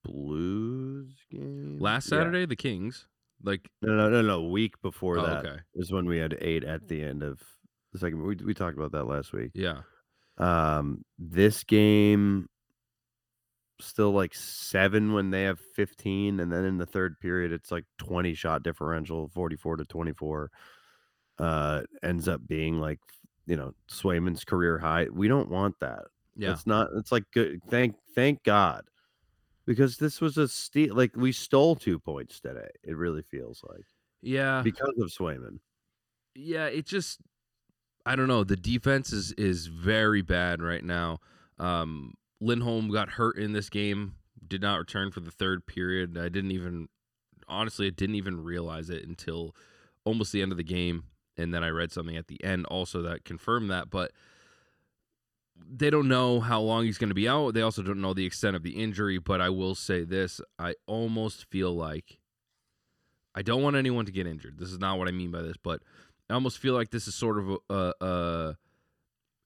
Blues game last Saturday, yeah. the Kings. Like, no, no, no, no. Week before oh, that okay. is when we had eight at the end of the second. We, we talked about that last week. Yeah. Um, this game still like seven when they have 15, and then in the third period, it's like 20 shot differential, 44 to 24. Uh, ends up being like you know, Swayman's career high. We don't want that. Yeah. It's not, it's like good. Thank, thank God because this was a steal like we stole two points today it really feels like yeah because of swayman yeah it just i don't know the defense is is very bad right now um lindholm got hurt in this game did not return for the third period i didn't even honestly i didn't even realize it until almost the end of the game and then i read something at the end also that confirmed that but they don't know how long he's going to be out. They also don't know the extent of the injury. But I will say this: I almost feel like I don't want anyone to get injured. This is not what I mean by this, but I almost feel like this is sort of a a,